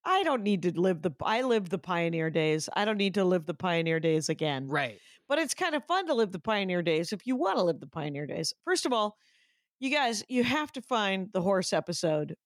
I don't need to live the. I live the pioneer days. I don't need to live the pioneer days again. Right. But it's kind of fun to live the pioneer days if you want to live the pioneer days. First of all, you guys, you have to find the horse episode